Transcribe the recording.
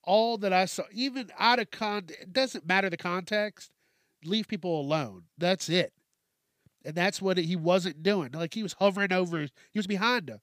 All that I saw, even out of context, it doesn't matter the context. Leave people alone. That's it. And that's what he wasn't doing. Like, he was hovering over, his, he was behind him.